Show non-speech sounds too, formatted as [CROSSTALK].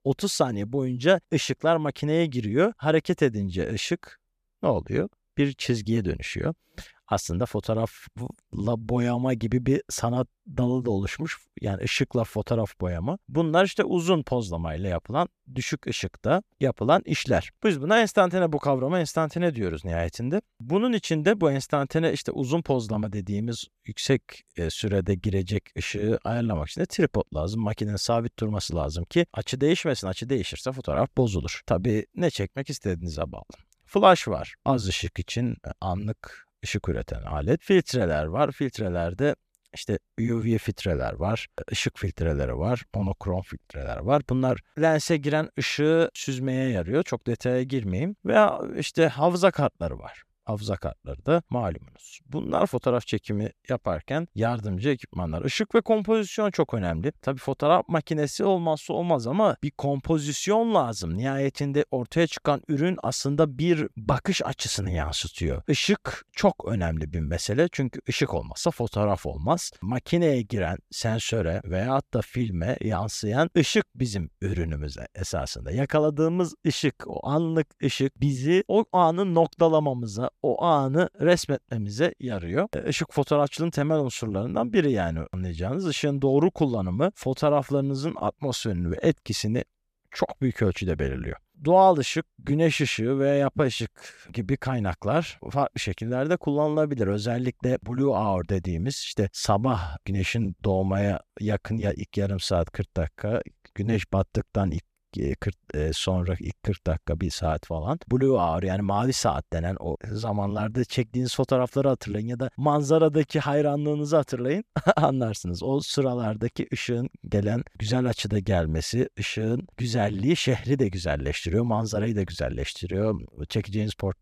30 saniye boyunca ışıklar makineye giriyor. Hareket edince ışık ne oluyor? Bir çizgiye dönüşüyor. Aslında fotoğrafla boyama gibi bir sanat dalı da oluşmuş. Yani ışıkla fotoğraf boyama. Bunlar işte uzun pozlamayla yapılan, düşük ışıkta yapılan işler. Biz buna enstantane, bu kavrama enstantane diyoruz nihayetinde. Bunun için de bu enstantane işte uzun pozlama dediğimiz yüksek e, sürede girecek ışığı ayarlamak için de tripod lazım. Makinenin sabit durması lazım ki açı değişmesin. Açı değişirse fotoğraf bozulur. Tabii ne çekmek istediğinize bağlı. Flash var. Az ışık için anlık ışık üreten alet. Filtreler var. Filtrelerde işte UV filtreler var. Işık filtreleri var. Monokrom filtreler var. Bunlar lense giren ışığı süzmeye yarıyor. Çok detaya girmeyeyim. Veya işte hafıza kartları var hafıza kartları da malumunuz. Bunlar fotoğraf çekimi yaparken yardımcı ekipmanlar. Işık ve kompozisyon çok önemli. Tabi fotoğraf makinesi olmazsa olmaz ama bir kompozisyon lazım. Nihayetinde ortaya çıkan ürün aslında bir bakış açısını yansıtıyor. Işık çok önemli bir mesele. Çünkü ışık olmazsa fotoğraf olmaz. Makineye giren sensöre veya da filme yansıyan ışık bizim ürünümüze esasında. Yakaladığımız ışık, o anlık ışık bizi o anı noktalamamıza o anı resmetmemize yarıyor. Işık fotoğrafçılığın temel unsurlarından biri yani anlayacağınız ışığın doğru kullanımı fotoğraflarınızın atmosferini ve etkisini çok büyük ölçüde belirliyor. Doğal ışık, güneş ışığı veya yapay ışık gibi kaynaklar farklı şekillerde kullanılabilir. Özellikle blue hour dediğimiz işte sabah güneşin doğmaya yakın ya ilk yarım saat 40 dakika, güneş battıktan ilk 40 sonra ilk 40 dakika bir saat falan blue hour yani mavi saat denen o zamanlarda çektiğiniz fotoğrafları hatırlayın ya da manzaradaki hayranlığınızı hatırlayın. [LAUGHS] Anlarsınız. O sıralardaki ışığın gelen güzel açıda gelmesi ışığın güzelliği şehri de güzelleştiriyor. Manzarayı da güzelleştiriyor. Çekeceğiniz